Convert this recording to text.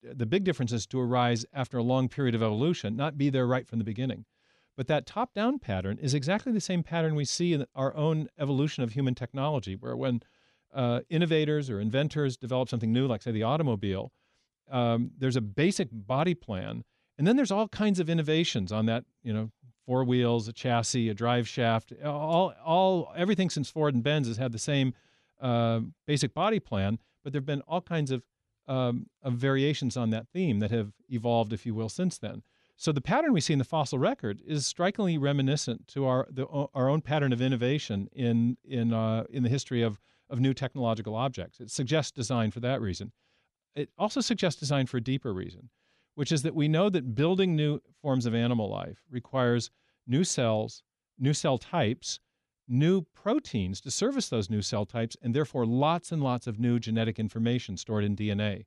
the big difference is to arise after a long period of evolution, not be there right from the beginning. But that top-down pattern is exactly the same pattern we see in our own evolution of human technology, where when uh, innovators or inventors develop something new, like say, the automobile, um, there's a basic body plan. And then there's all kinds of innovations on that, you know, four wheels, a chassis, a drive shaft, all all everything since Ford and Benz has had the same uh, basic body plan, but there have been all kinds of, um, of variations on that theme that have evolved, if you will, since then. So, the pattern we see in the fossil record is strikingly reminiscent to our, the, our own pattern of innovation in, in, uh, in the history of, of new technological objects. It suggests design for that reason. It also suggests design for a deeper reason, which is that we know that building new forms of animal life requires new cells, new cell types. New proteins to service those new cell types, and therefore lots and lots of new genetic information stored in DNA.